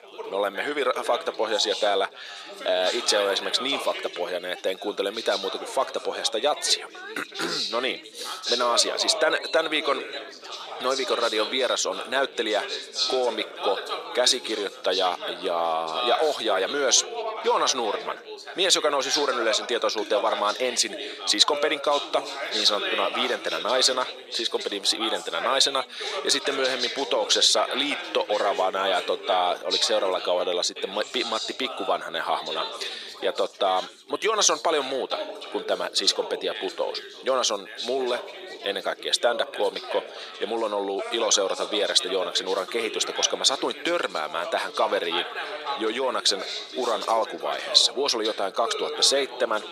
Me olemme hyvin faktapohjaisia täällä. Itse olen esimerkiksi niin faktapohjainen, että en kuuntele mitään muuta kuin faktapohjaista jatsia. no niin, mennään asiaan. Siis tämän, tämän viikon Noin radion vieras on näyttelijä, koomikko, käsikirjoittaja ja, ja ohjaaja myös Jonas Nurman. Mies, joka nousi suuren yleisen tietoisuuteen varmaan ensin siskonpedin kautta, niin sanottuna viidentenä naisena, siskonpedin viidentenä naisena, ja sitten myöhemmin putouksessa liitto-oravana, ja tota, oliko seuraavalla kaudella sitten Matti Pikkuvanhanen hahmona. Ja tota, mutta Joonas on paljon muuta kuin tämä siskonpedia putous. Jonas on mulle ennen kaikkea stand-up-koomikko, ja mulla on ollut ilo seurata vierestä Joonaksen uran kehitystä, koska mä satuin törmäämään tähän kaveriin jo Joonaksen uran alkuvaiheessa. Vuosi oli jotain 2007,